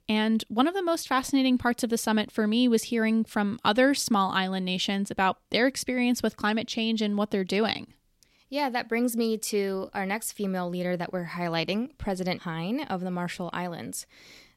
And one of the most fascinating parts of the summit for me was hearing from other small island nations about their experience with climate change and what they're doing. Yeah, that brings me to our next female leader that we're highlighting, President Hine of the Marshall Islands.